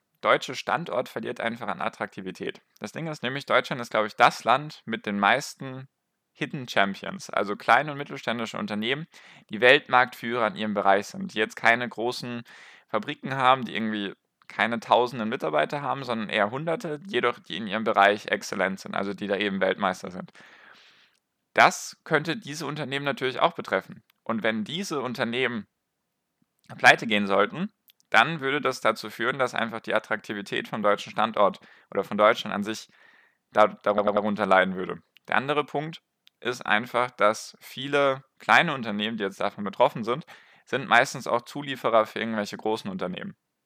deutsche Standort verliert einfach an Attraktivität. Das Ding ist nämlich, Deutschland ist, glaube ich, das Land mit den meisten. Hidden Champions, also kleine und mittelständische Unternehmen, die Weltmarktführer in ihrem Bereich sind, die jetzt keine großen Fabriken haben, die irgendwie keine tausenden Mitarbeiter haben, sondern eher hunderte, jedoch die in ihrem Bereich exzellent sind, also die da eben Weltmeister sind. Das könnte diese Unternehmen natürlich auch betreffen. Und wenn diese Unternehmen pleite gehen sollten, dann würde das dazu führen, dass einfach die Attraktivität vom deutschen Standort oder von Deutschland an sich dar- darunter leiden würde. Der andere Punkt. Ist einfach, dass viele kleine Unternehmen, die jetzt davon betroffen sind, sind meistens auch Zulieferer für irgendwelche großen Unternehmen.